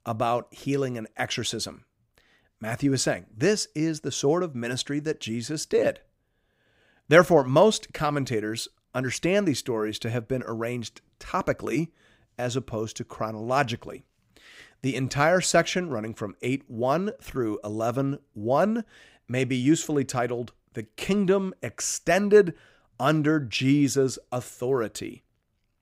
about healing and exorcism. Matthew is saying this is the sort of ministry that Jesus did. Therefore, most commentators understand these stories to have been arranged topically as opposed to chronologically. The entire section running from 8 1 through 11 1 may be usefully titled. The kingdom extended under Jesus' authority.